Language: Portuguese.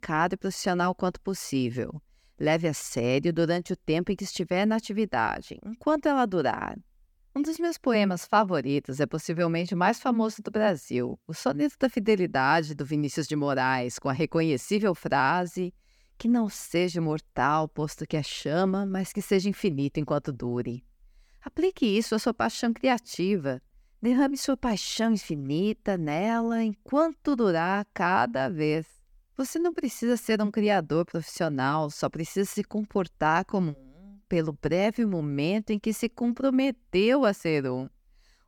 e profissional quanto possível. Leve a sério durante o tempo em que estiver na atividade, enquanto ela durar. Um dos meus poemas favoritos é possivelmente o mais famoso do Brasil, o Soneto da Fidelidade, do Vinícius de Moraes, com a reconhecível frase que não seja mortal, posto que a chama, mas que seja infinito enquanto dure. Aplique isso à sua paixão criativa. Derrame sua paixão infinita nela enquanto durar cada vez. Você não precisa ser um criador profissional, só precisa se comportar como um pelo breve momento em que se comprometeu a ser um.